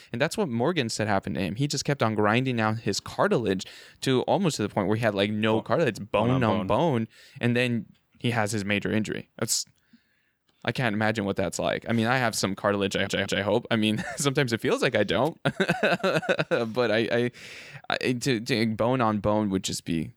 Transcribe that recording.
and that's what morgan said happened to him he just kept on grinding down his cartilage to almost to the point where he had like no oh, cartilage bone on, bone on bone and then he has his major injury that's i can't imagine what that's like i mean i have some cartilage i hope i mean sometimes it feels like i don't but i, I, I to, to, bone on bone would just be,